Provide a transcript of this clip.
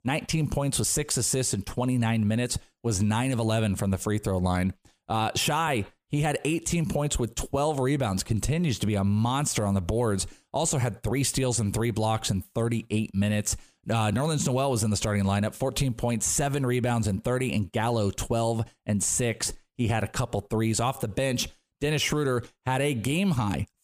19 points with six assists in 29 minutes, was nine of 11 from the free throw line. Uh, Shy, he had 18 points with 12 rebounds, continues to be a monster on the boards. Also had three steals and three blocks in 38 minutes. Uh, New Orleans Noel was in the starting lineup, 14 points, seven rebounds and 30, and Gallo, 12 and six. He had a couple threes. Off the bench, Dennis Schroeder had a game high.